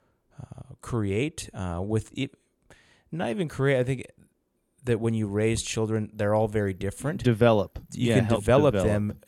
create uh, with it, not even create. I think. That when you raise children, they're all very different. Develop you yeah, can develop, develop, develop them